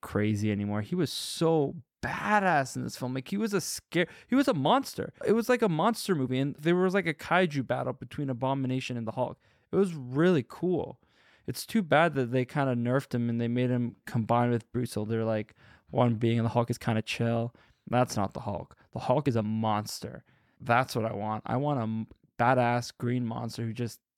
crazy anymore. He was so badass in this film. Like he was a scare-he was a monster. It was like a monster movie. And there was like a kaiju battle between Abomination and the Hulk. It was really cool. It's too bad that they kind of nerfed him and they made him combine with Bruce, so they're like one being, and the Hulk is kind of chill that's not the Hulk the Hulk is a monster that's what I want I want a badass green monster who just